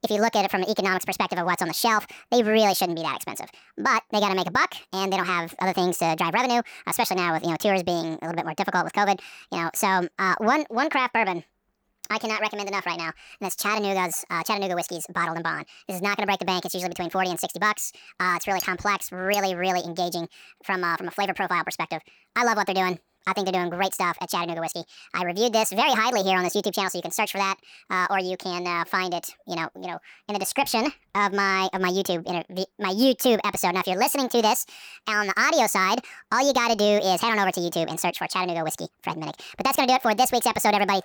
if you look at it from an economics perspective of what's on the shelf, they really shouldn't be that expensive but they gotta make a buck and they don't have other things to drive revenue especially now with you know tours being a little bit more difficult with covid you know so uh, one one craft bourbon i cannot recommend enough right now and that's chattanooga's uh, chattanooga whiskey's bottled and Bond. this is not gonna break the bank it's usually between 40 and 60 bucks uh, it's really complex really really engaging from, uh, from a flavor profile perspective, I love what they're doing. I think they're doing great stuff at Chattanooga whiskey. I reviewed this very highly here on this YouTube channel, so you can search for that, uh, or you can uh, find it, you know, you know, in the description of my of my YouTube interview, my YouTube episode. Now, if you're listening to this on the audio side all you gotta do is head on over to youtube and search for chattanooga whiskey fred minnick but that's gonna do it for this week's episode everybody